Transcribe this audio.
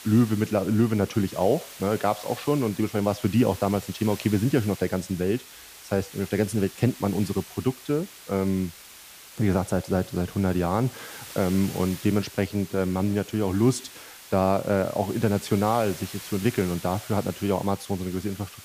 Löwe, mit Löwe natürlich auch, ne, gab es auch schon. Und dementsprechend war es für die auch damals ein Thema, okay, wir sind ja schon auf der ganzen Welt. Das heißt, auf der ganzen Welt kennt man unsere Produkte, ähm, wie gesagt, seit, seit, seit 100 Jahren. Ähm, und dementsprechend ähm, haben die natürlich auch Lust, da äh, auch international sich zu entwickeln. Und dafür hat natürlich auch Amazon so eine gewisse